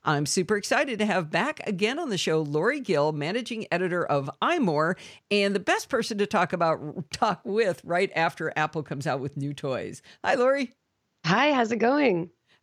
I'm super excited to have back again on the show Lori Gill, managing editor of iMore, and the best person to talk about talk with right after Apple comes out with new toys. Hi Lori. Hi, how's it going?